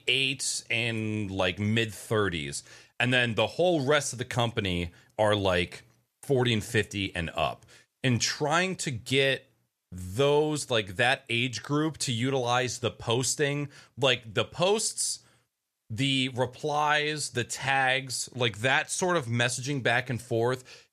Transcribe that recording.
and like mid 30s and then the whole rest of the company are like 40 and 50 and up and trying to get those like that age group to utilize the posting like the posts, the replies the tags like that sort of messaging back and forth